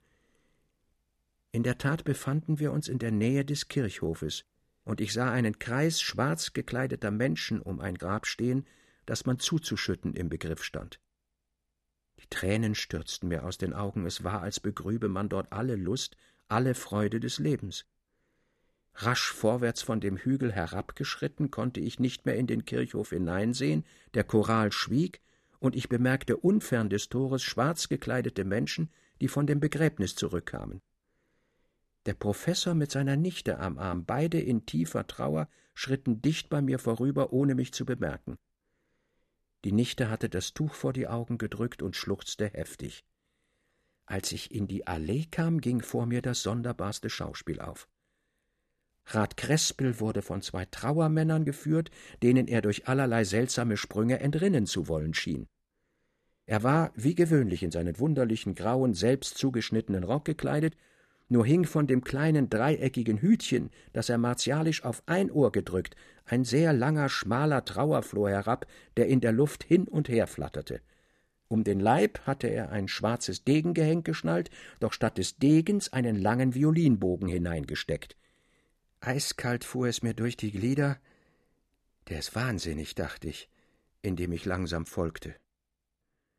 in der Tat befanden wir uns in der Nähe des Kirchhofes, und ich sah einen Kreis schwarz gekleideter Menschen um ein Grab stehen, das man zuzuschütten im Begriff stand. Die Tränen stürzten mir aus den Augen, es war, als begrübe man dort alle Lust, alle Freude des Lebens. Rasch vorwärts von dem Hügel herabgeschritten, konnte ich nicht mehr in den Kirchhof hineinsehen, der Choral schwieg, und ich bemerkte unfern des Tores schwarz gekleidete Menschen, die von dem Begräbnis zurückkamen. Der Professor mit seiner Nichte am Arm, beide in tiefer Trauer, schritten dicht bei mir vorüber, ohne mich zu bemerken. Die Nichte hatte das Tuch vor die Augen gedrückt und schluchzte heftig. Als ich in die Allee kam, ging vor mir das sonderbarste Schauspiel auf. Rat Krespel wurde von zwei Trauermännern geführt, denen er durch allerlei seltsame Sprünge entrinnen zu wollen schien. Er war, wie gewöhnlich, in seinen wunderlichen grauen, selbst zugeschnittenen Rock gekleidet. Nur hing von dem kleinen dreieckigen Hütchen, das er martialisch auf ein Ohr gedrückt, ein sehr langer, schmaler Trauerflor herab, der in der Luft hin und her flatterte. Um den Leib hatte er ein schwarzes Degengehäng geschnallt, doch statt des Degens einen langen Violinbogen hineingesteckt. Eiskalt fuhr es mir durch die Glieder. Der ist wahnsinnig, dachte ich, indem ich langsam folgte.